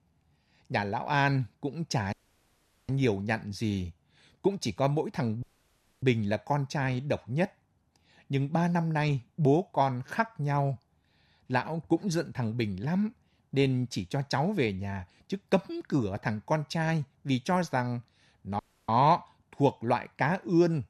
nhà lão an cũng chả nhiều nhặn gì cũng chỉ có mỗi thằng bình là con trai độc nhất nhưng ba năm nay bố con khác nhau, lão cũng giận thằng Bình lắm, nên chỉ cho cháu về nhà chứ cấm cửa thằng con trai vì cho rằng nó thuộc loại cá ươn